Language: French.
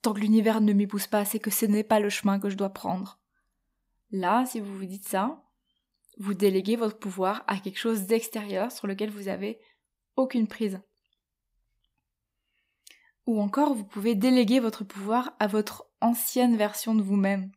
Tant que l'univers ne m'y pousse pas, c'est que ce n'est pas le chemin que je dois prendre. Là, si vous vous dites ça, vous déléguez votre pouvoir à quelque chose d'extérieur sur lequel vous n'avez aucune prise. Ou encore, vous pouvez déléguer votre pouvoir à votre ancienne version de vous-même,